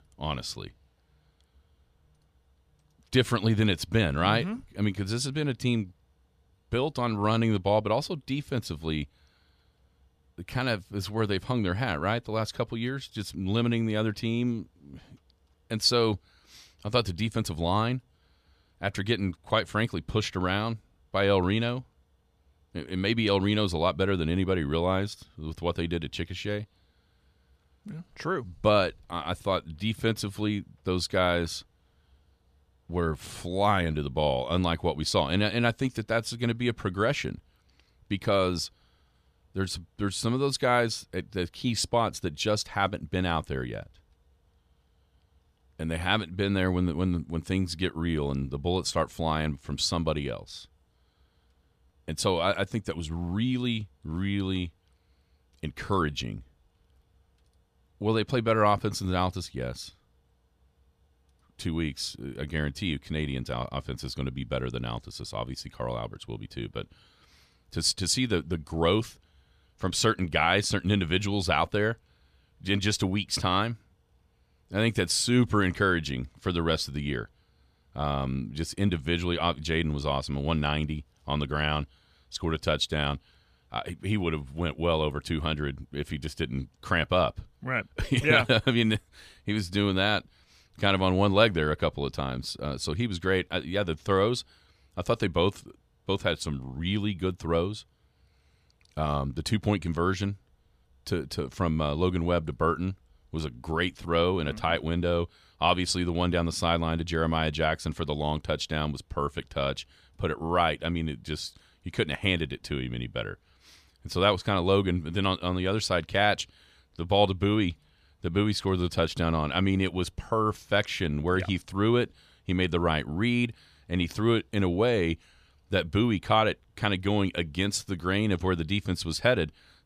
honestly, differently than it's been. Right? Mm-hmm. I mean, because this has been a team built on running the ball, but also defensively, it kind of is where they've hung their hat. Right? The last couple years, just limiting the other team. And so I thought the defensive line, after getting, quite frankly, pushed around by El Reno, and maybe El Reno's a lot better than anybody realized with what they did at Chickasha. Yeah, true. But I thought defensively those guys were flying to the ball, unlike what we saw. And I think that that's going to be a progression because there's some of those guys at the key spots that just haven't been out there yet. And they haven't been there when, the, when, when things get real and the bullets start flying from somebody else. And so I, I think that was really, really encouraging. Will they play better offense than Altus? Yes. Two weeks, I guarantee you, Canadian's offense is going to be better than Altus. It's obviously, Carl Albert's will be too. But to, to see the, the growth from certain guys, certain individuals out there in just a week's time. I think that's super encouraging for the rest of the year. Um, just individually, Jaden was awesome. A 190 on the ground, scored a touchdown. Uh, he would have went well over 200 if he just didn't cramp up. Right. yeah. yeah. I mean, he was doing that kind of on one leg there a couple of times. Uh, so he was great. Uh, yeah. The throws, I thought they both both had some really good throws. Um, the two point conversion to to from uh, Logan Webb to Burton. Was a great throw in a tight window. Obviously, the one down the sideline to Jeremiah Jackson for the long touchdown was perfect. Touch put it right. I mean, it just you couldn't have handed it to him any better. And so that was kind of Logan. But then on, on the other side, catch the ball to Bowie. The Bowie scores the touchdown on. I mean, it was perfection. Where yeah. he threw it, he made the right read, and he threw it in a way that Bowie caught it, kind of going against the grain of where the defense was headed.